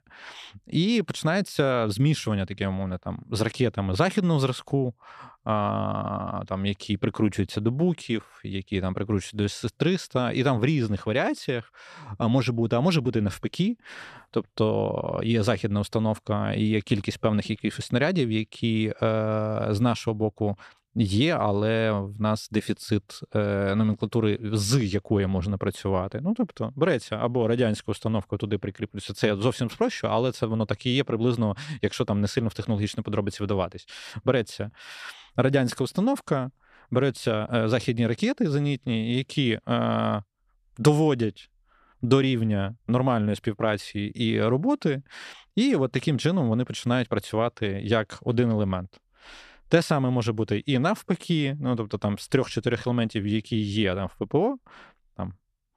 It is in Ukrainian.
І починається змішування таке, там, з ракетами західного зразку, е, там, які прикручуються до Буків, які там, прикручуються до с 300 і там в різних варіаціях може бути, а може бути навпаки. Тобто є західна установка і є кількість певних якихось снарядів, які е, з нашого боку. Є, але в нас дефіцит номенклатури, з якої можна працювати. Ну, тобто, береться або радянська установка, туди прикріплюється, Це я зовсім спрощу, але це воно так і є приблизно, якщо там не сильно в технологічні подробиці вдаватись. Береться радянська установка, береться е, західні ракети, зенітні, які е, доводять до рівня нормальної співпраці і роботи, і от таким чином вони починають працювати як один елемент. Те саме може бути і навпаки, ну, тобто там, з трьох-чотирьох елементів, які є там, в ППО. Там,